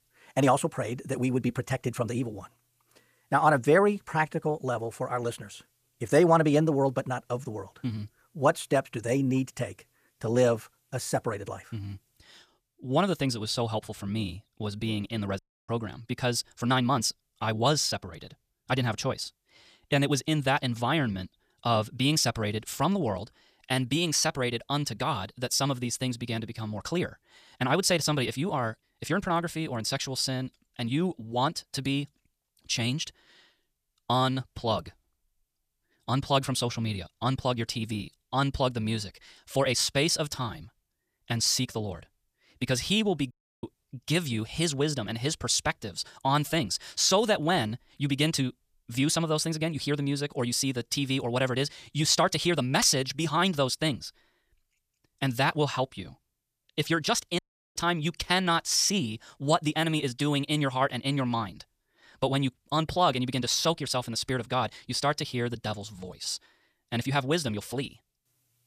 And he also prayed that we would be protected from the evil one. Now, on a very practical level for our listeners, if they want to be in the world but not of the world, mm-hmm. what steps do they need to take to live a separated life? Mm-hmm. One of the things that was so helpful for me was being in the residential program because for nine months I was separated. I didn't have a choice. And it was in that environment of being separated from the world and being separated unto God that some of these things began to become more clear. And I would say to somebody if you are if you're in pornography or in sexual sin and you want to be changed unplug. Unplug from social media, unplug your TV, unplug the music. For a space of time and seek the Lord. Because He will begin give you His wisdom and His perspectives on things. So that when you begin to view some of those things again, you hear the music or you see the TV or whatever it is, you start to hear the message behind those things. And that will help you. If you're just in time, you cannot see what the enemy is doing in your heart and in your mind. But when you unplug and you begin to soak yourself in the Spirit of God, you start to hear the devil's voice. And if you have wisdom, you'll flee.